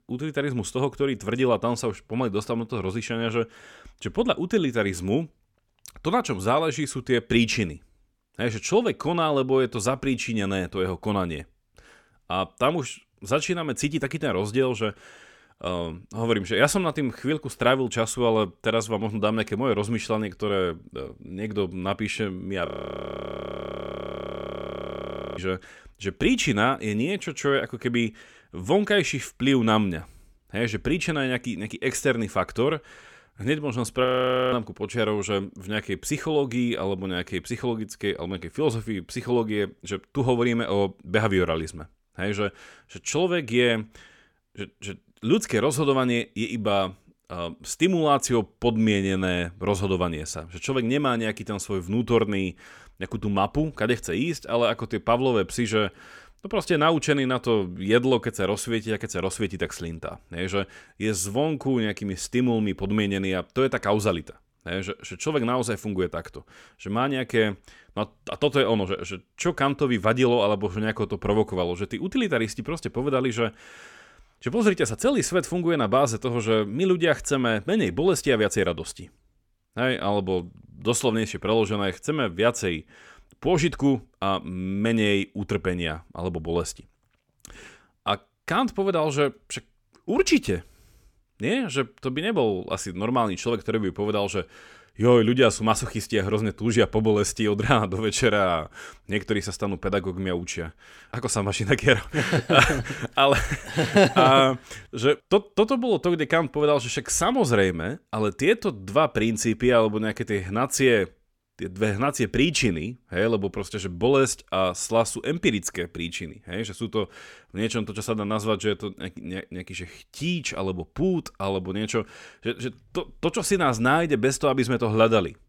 utilitarizmus toho, ktorý tvrdila, tam sa už pomaly dostávam do toho rozlišenia, že, že podľa utilitarizmu to, na čom záleží, sú tie príčiny. He, že človek koná, lebo je to zapríčinené, to jeho konanie. A tam už začíname cítiť taký ten rozdiel, že uh, hovorím, že ja som na tým chvíľku strávil času, ale teraz vám možno dám nejaké moje rozmýšľanie, ktoré uh, niekto napíše mi a ja že, že príčina je niečo, čo je ako keby vonkajší vplyv na mňa. He, že Príčina je nejaký, nejaký externý faktor, Hneď môžem spraviť poznámku počiarov, že v nejakej psychológii alebo nejakej psychologickej alebo nejakej filozofii psychológie, že tu hovoríme o behavioralizme. Hej, že, že je, že, že ľudské rozhodovanie je iba uh, stimuláciou podmienené rozhodovanie sa. Že človek nemá nejaký ten svoj vnútorný, nejakú tú mapu, kade chce ísť, ale ako tie Pavlové psi, že, to no proste je naučený na to jedlo, keď sa rozsvieti, a keď sa rozsvieti, tak slintá, nie? že je zvonku nejakými stimulmi podmienený a to je tá kauzalita, že, že človek naozaj funguje takto, že má nejaké, no a toto je ono, že, že čo kantovi vadilo, alebo že nejako to provokovalo, že tí utilitaristi proste povedali, že, že pozrite sa, celý svet funguje na báze toho, že my ľudia chceme menej bolesti a viacej radosti, nie? alebo doslovnejšie preložené, chceme viacej Pôžitku a menej utrpenia alebo bolesti. A Kant povedal, že však určite. Nie, že to by nebol asi normálny človek, ktorý by povedal, že Joj, ľudia sú masochisti a hrozne túžia po bolesti od rána do večera a niektorí sa stanú pedagogmi a učia, ako sa mašiť také. Ale a, že to, toto bolo to, kde Kant povedal, že však samozrejme, ale tieto dva princípy alebo nejaké tie hnacie tie dve hnacie príčiny, hej, lebo proste, že bolesť a sla sú empirické príčiny, hej, že sú to v niečom to, čo sa dá nazvať, že je to nejaký, nejaký že chtíč, alebo pút, alebo niečo, že, že to, to, čo si nás nájde bez toho, aby sme to hľadali,